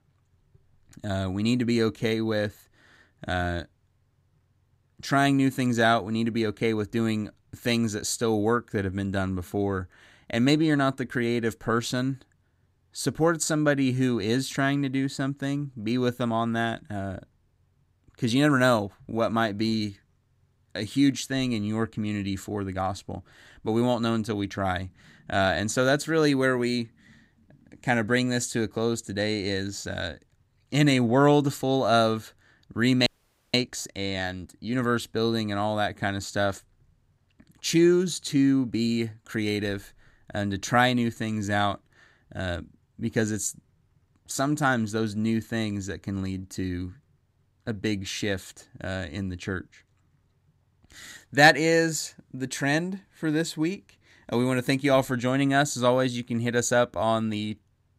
Uh, we need to be okay with uh, trying new things out, we need to be okay with doing things that still work that have been done before and maybe you're not the creative person. support somebody who is trying to do something. be with them on that. because uh, you never know what might be a huge thing in your community for the gospel. but we won't know until we try. Uh, and so that's really where we kind of bring this to a close today is uh, in a world full of remakes and universe building and all that kind of stuff. choose to be creative. And to try new things out uh, because it's sometimes those new things that can lead to a big shift uh, in the church. That is the trend for this week. Uh, we want to thank you all for joining us. As always, you can hit us up on the